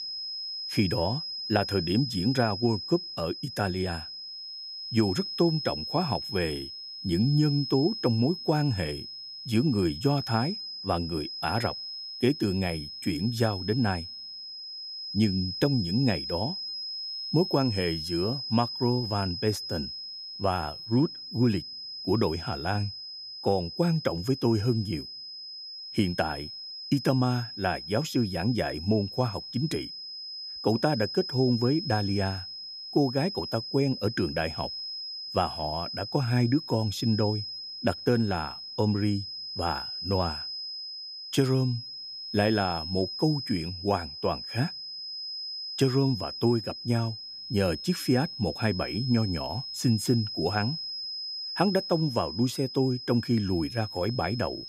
khi đó là thời điểm diễn ra World Cup ở Italia. Dù rất tôn trọng khóa học về những nhân tố trong mối quan hệ giữa người Do Thái và người Ả Rập kể từ ngày chuyển giao đến nay. Nhưng trong những ngày đó, mối quan hệ giữa Marco Van Besten và Ruud Gullit của đội Hà Lan còn quan trọng với tôi hơn nhiều. Hiện tại, Itama là giáo sư giảng dạy môn khoa học chính trị. Cậu ta đã kết hôn với Dalia, cô gái cậu ta quen ở trường đại học và họ đã có hai đứa con sinh đôi, đặt tên là Omri và Noah. Jerome lại là một câu chuyện hoàn toàn khác. Jerome và tôi gặp nhau nhờ chiếc Fiat 127 nho nhỏ xinh xinh của hắn. Hắn đã tông vào đuôi xe tôi trong khi lùi ra khỏi bãi đậu.